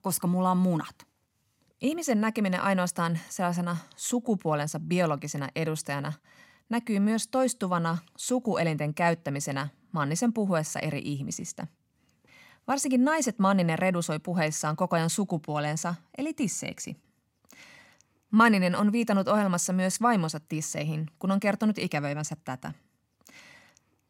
koska mulla on munat. Ihmisen näkeminen ainoastaan sellaisena sukupuolensa biologisena edustajana näkyy myös toistuvana sukuelinten käyttämisenä Mannisen puhuessa eri ihmisistä. Varsinkin naiset Manninen redusoi puheissaan koko ajan sukupuolensa, eli tisseiksi. Manninen on viitannut ohjelmassa myös vaimonsa tisseihin, kun on kertonut ikävöivänsä tätä.